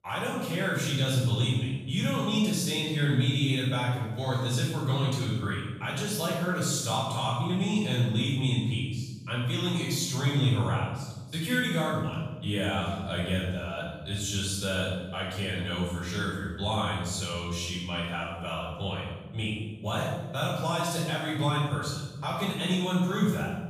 i don't care if she doesn't believe me you don't need to stand here and mediate it back and forth as if we're going to agree i'd just like her to stop talking to me and leave me in peace i'm feeling extremely harassed Security Guard 1: Yeah, I get that. It's just that I can't know for sure if you're blind, so she might have a valid point. Me: What? That applies to every blind person. How can anyone prove that?